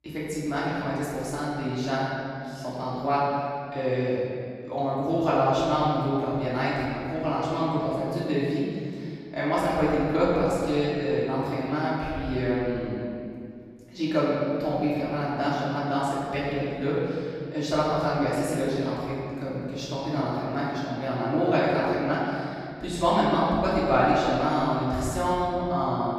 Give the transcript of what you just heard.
euh, 90 des gens qui sont en droit euh, ont un gros relâchement au niveau de leur bien-être, un gros relâchement au niveau de leurs habitudes de vie. Euh, moi, ça n'a pas été le cas parce que euh, l'entraînement, puis euh, j'ai comme tombé vraiment là-dedans, justement, dans cette période-là. Juste avant de rentrer à l'université, c'est là que j'ai rentré comme que je suis tombée dans l'entraînement, que je suis tombée en amour avec l'entraînement. Puis souvent on me demande pourquoi tu n'es pas allé justement en nutrition, en